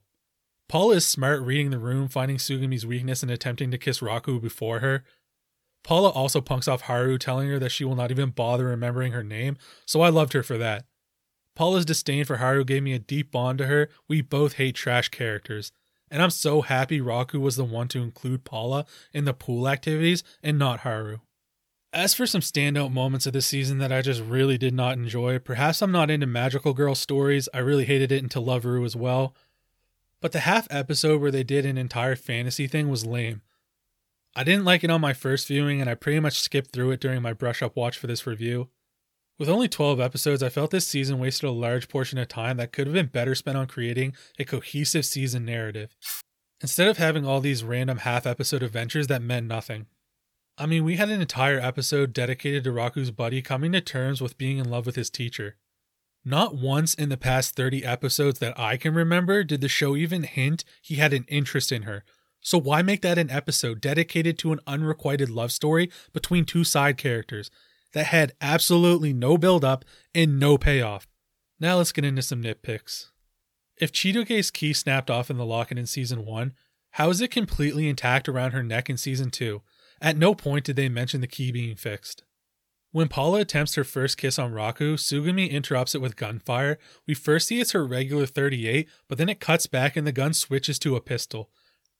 Paula is smart reading the room, finding Sugimi's weakness, and attempting to kiss Raku before her. Paula also punks off Haru, telling her that she will not even bother remembering her name, so I loved her for that. Paula's disdain for Haru gave me a deep bond to her, we both hate trash characters. And I'm so happy Raku was the one to include Paula in the pool activities and not Haru. As for some standout moments of this season that I just really did not enjoy, perhaps I'm not into Magical Girl stories, I really hated it into Love Rue as well. But the half episode where they did an entire fantasy thing was lame. I didn't like it on my first viewing and I pretty much skipped through it during my brush-up watch for this review. With only 12 episodes, I felt this season wasted a large portion of time that could have been better spent on creating a cohesive season narrative. Instead of having all these random half episode adventures that meant nothing. I mean, we had an entire episode dedicated to Raku's buddy coming to terms with being in love with his teacher. Not once in the past 30 episodes that I can remember did the show even hint he had an interest in her. So why make that an episode dedicated to an unrequited love story between two side characters that had absolutely no build-up and no payoff? Now let's get into some nitpicks. If Cheetoke's key snapped off in the lock in season 1, how is it completely intact around her neck in season 2? at no point did they mention the key being fixed when paula attempts her first kiss on raku sugami interrupts it with gunfire we first see it's her regular 38 but then it cuts back and the gun switches to a pistol